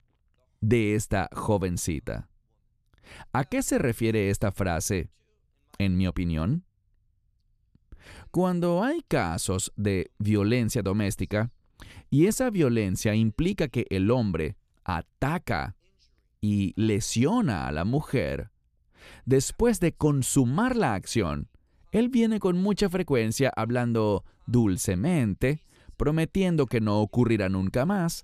de esta jovencita. ¿A qué se refiere esta frase, en mi opinión? Cuando hay casos de violencia doméstica, y esa violencia implica que el hombre ataca y lesiona a la mujer. Después de consumar la acción, él viene con mucha frecuencia hablando dulcemente, prometiendo que no ocurrirá nunca más,